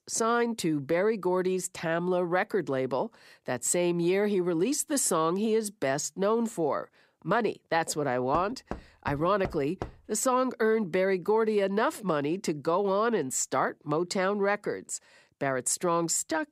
signed to Barry Gordy's Tamla record label. That same year, he released the song he is best known for Money, That's What I Want. Ironically, the song earned Barry Gordy enough money to go on and start Motown Records. Barrett Strong stuck